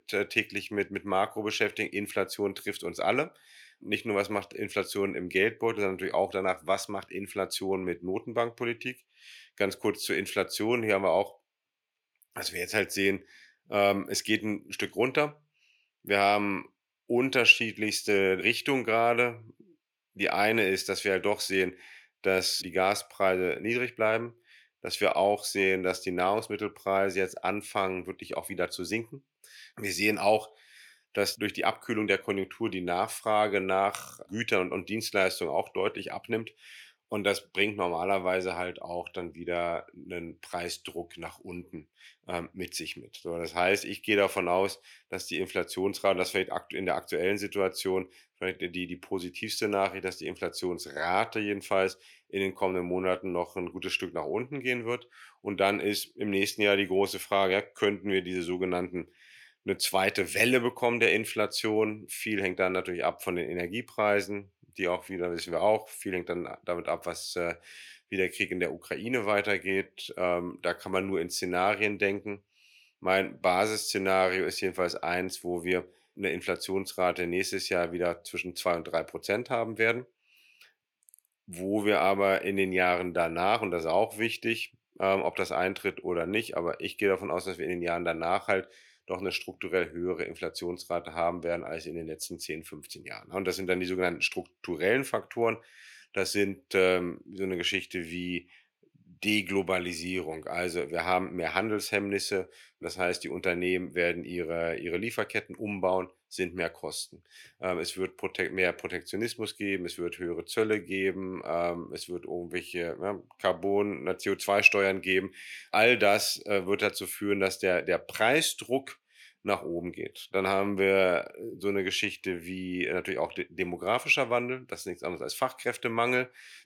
täglich mit, mit Makro beschäftigen. Inflation trifft uns alle. Nicht nur, was macht Inflation im Geldbeutel, sondern natürlich auch danach, was macht Inflation mit Notenbankpolitik. Ganz kurz zur Inflation, hier haben wir auch was also wir jetzt halt sehen, es geht ein Stück runter. Wir haben unterschiedlichste Richtungen gerade. Die eine ist, dass wir halt doch sehen, dass die Gaspreise niedrig bleiben. Dass wir auch sehen, dass die Nahrungsmittelpreise jetzt anfangen, wirklich auch wieder zu sinken. Wir sehen auch, dass durch die Abkühlung der Konjunktur die Nachfrage nach Gütern und Dienstleistungen auch deutlich abnimmt. Und das bringt normalerweise halt auch dann wieder einen Preisdruck nach unten ähm, mit sich mit. So, das heißt, ich gehe davon aus, dass die Inflationsrate, das vielleicht in der aktuellen Situation vielleicht die, die positivste Nachricht, dass die Inflationsrate jedenfalls in den kommenden Monaten noch ein gutes Stück nach unten gehen wird. Und dann ist im nächsten Jahr die große Frage, ja, könnten wir diese sogenannten, eine zweite Welle bekommen der Inflation? Viel hängt dann natürlich ab von den Energiepreisen. Die auch wieder wissen wir auch. Viel hängt dann damit ab, was, wie der Krieg in der Ukraine weitergeht. Da kann man nur in Szenarien denken. Mein Basisszenario ist jedenfalls eins, wo wir eine Inflationsrate nächstes Jahr wieder zwischen zwei und drei Prozent haben werden. Wo wir aber in den Jahren danach, und das ist auch wichtig, ob das eintritt oder nicht, aber ich gehe davon aus, dass wir in den Jahren danach halt doch eine strukturell höhere Inflationsrate haben werden als in den letzten 10, 15 Jahren. Und das sind dann die sogenannten strukturellen Faktoren. Das sind ähm, so eine Geschichte wie Deglobalisierung. Also wir haben mehr Handelshemmnisse, das heißt die Unternehmen werden ihre, ihre Lieferketten umbauen sind mehr Kosten. Es wird mehr Protektionismus geben. Es wird höhere Zölle geben. Es wird irgendwelche Carbon-, CO2-Steuern geben. All das wird dazu führen, dass der Preisdruck nach oben geht. Dann haben wir so eine Geschichte wie natürlich auch demografischer Wandel. Das ist nichts anderes als Fachkräftemangel.